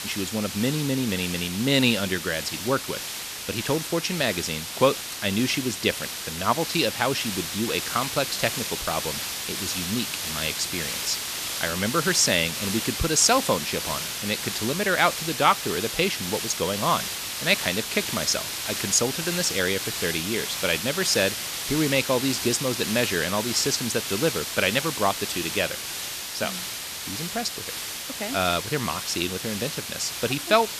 she was one of many, many, many, many, many undergrads he'd worked with. But he told Fortune magazine, quote, I knew she was different. The novelty of how she would view a complex technical problem, it was unique in my experience. I remember her saying, and we could put a cell phone chip on it, and it could telemeter out to the doctor or the patient what was going on, and I kind of kicked myself. I consulted in this area for thirty years, but I'd never said, Here we make all these gizmos that measure and all these systems that deliver, but I never brought the two together. So mm-hmm. He was impressed with her, Okay. Uh, with her moxie and with her inventiveness. But okay. he felt